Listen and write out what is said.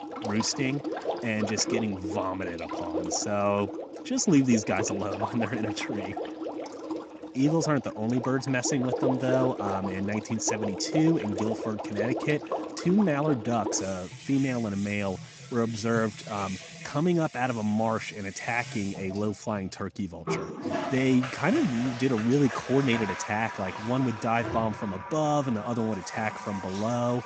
roosting and just getting vomited upon so just leave these guys alone when they're in a tree Eagles aren't the only birds messing with them, though. Um, in 1972, in Guilford, Connecticut, two mallard ducks, a female and a male, were observed um, coming up out of a marsh and attacking a low-flying turkey vulture. They kind of did a really coordinated attack. Like, one would dive bomb from above, and the other one would attack from below.